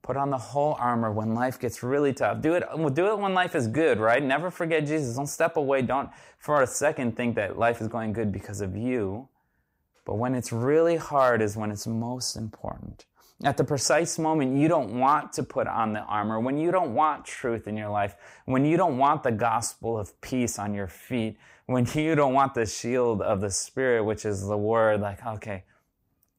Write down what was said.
Put on the whole armor when life gets really tough. Do it. Do it when life is good, right? Never forget Jesus. Don't step away. Don't for a second think that life is going good because of you. But when it's really hard, is when it's most important. At the precise moment you don't want to put on the armor, when you don't want truth in your life, when you don't want the gospel of peace on your feet, when you don't want the shield of the Spirit, which is the Word, like, okay,